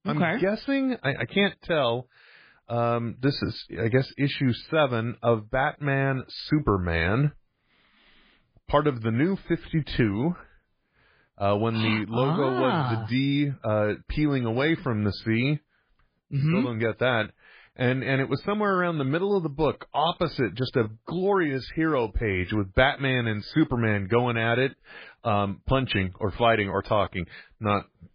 okay. i'm guessing i, I can't tell um, this is, I guess, issue seven of Batman Superman, part of the New Fifty Two. Uh, when the ah, logo ah. was the D uh, peeling away from the C, still mm-hmm. don't get that. And and it was somewhere around the middle of the book, opposite just a glorious hero page with Batman and Superman going at it, um, punching or fighting or talking, not